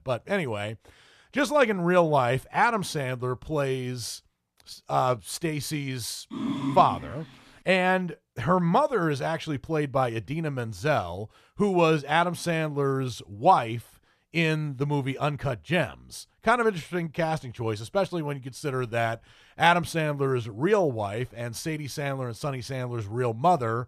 But anyway, just like in real life, Adam Sandler plays. Uh, Stacy's father and her mother is actually played by Adina Menzel, who was Adam Sandler's wife in the movie Uncut Gems. Kind of interesting casting choice, especially when you consider that Adam Sandler's real wife and Sadie Sandler and Sonny Sandler's real mother,